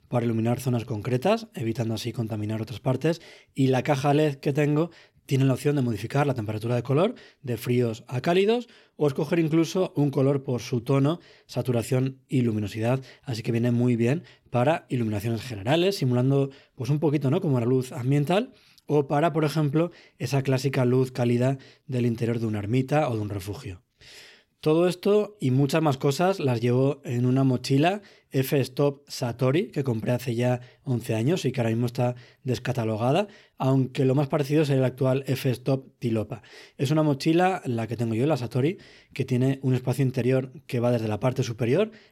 para iluminar zonas concretas, evitando así contaminar otras partes, y la caja LED que tengo... Tienen la opción de modificar la temperatura de color de fríos a cálidos o escoger incluso un color por su tono, saturación y luminosidad. Así que viene muy bien para iluminaciones generales, simulando pues un poquito ¿no? como la luz ambiental o para, por ejemplo, esa clásica luz cálida del interior de una ermita o de un refugio. Todo esto y muchas más cosas las llevo en una mochila. F-Stop Satori, que compré hace ya 11 años y que ahora mismo está descatalogada, aunque lo más parecido es el actual F-Stop Tilopa. Es una mochila, la que tengo yo, la Satori, que tiene un espacio interior que va desde la parte superior